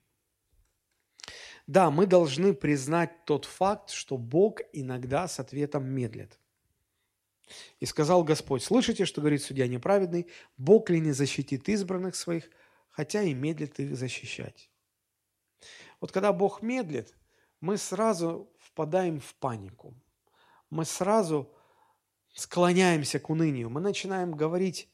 Да, мы должны признать тот факт, что Бог иногда с ответом медлит. И сказал Господь, слышите, что говорит судья неправедный, Бог ли не защитит избранных своих, хотя и медлит их защищать. Вот когда Бог медлит, мы сразу впадаем в панику, мы сразу склоняемся к унынию, мы начинаем